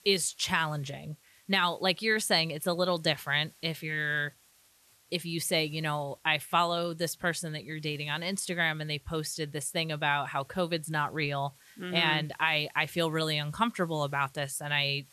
is challenging. Now, like you're saying it's a little different if you're if you say, you know, I follow this person that you're dating on Instagram and they posted this thing about how COVID's not real mm-hmm. and I I feel really uncomfortable about this and I